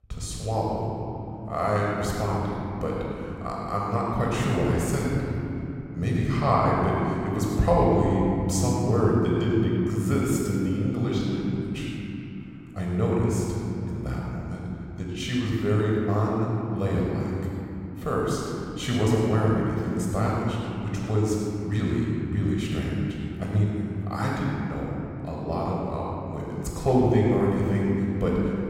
to swallow, I responded, but uh, I'm not quite sure what I said. Maybe hi, but it was probably. Some word that didn't exist in the English language. I noticed in that moment that she was very un like. First, she wasn't wearing anything stylish, which was really, really strange. I mean, I didn't know a lot about women's clothing or anything, but